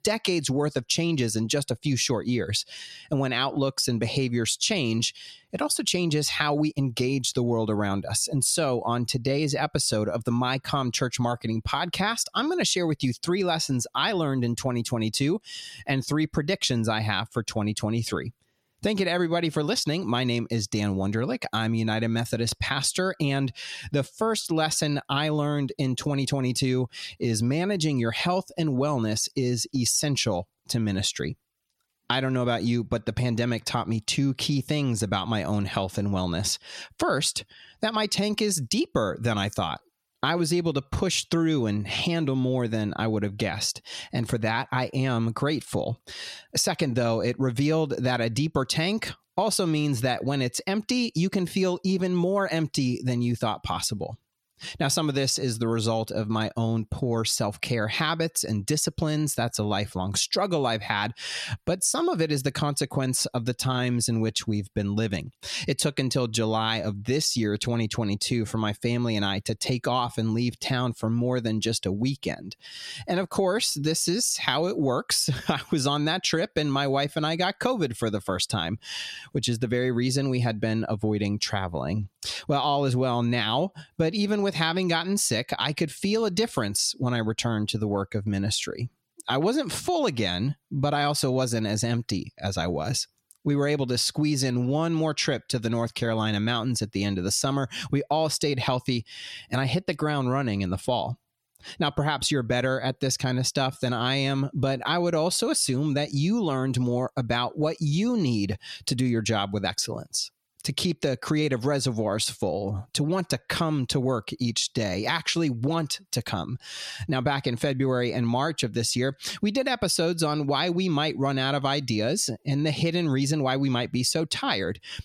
decade's worth of changes in just a few short years. And when outlooks and behaviors change, it also changes how we engage the world around us. And so, on today's episode of the MyCom Church Marketing Podcast, I'm going to share with you three lessons I learned in 2022 and three predictions I have for 2023. Thank you to everybody for listening. My name is Dan Wunderlich, I'm a United Methodist pastor. And the first lesson I learned in 2022 is managing your health and wellness is essential to ministry. I don't know about you, but the pandemic taught me two key things about my own health and wellness. First, that my tank is deeper than I thought. I was able to push through and handle more than I would have guessed. And for that, I am grateful. Second, though, it revealed that a deeper tank also means that when it's empty, you can feel even more empty than you thought possible. Now, some of this is the result of my own poor self care habits and disciplines. That's a lifelong struggle I've had. But some of it is the consequence of the times in which we've been living. It took until July of this year, 2022, for my family and I to take off and leave town for more than just a weekend. And of course, this is how it works. I was on that trip, and my wife and I got COVID for the first time. Which is the very reason we had been avoiding traveling. Well, all is well now, but even with having gotten sick, I could feel a difference when I returned to the work of ministry. I wasn't full again, but I also wasn't as empty as I was. We were able to squeeze in one more trip to the North Carolina mountains at the end of the summer. We all stayed healthy, and I hit the ground running in the fall. Now, perhaps you're better at this kind of stuff than I am, but I would also assume that you learned more about what you need to do your job with excellence to keep the creative reservoirs full, to want to come to work each day, actually want to come. Now back in February and March of this year, we did episodes on why we might run out of ideas and the hidden reason why we might be so tired.